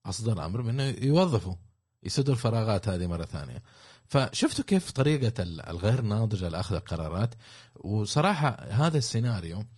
اصدر امر إنه يوظفه يسدوا الفراغات هذه مره ثانيه. فشفتوا كيف طريقه الغير ناضجه لاخذ القرارات وصراحه هذا السيناريو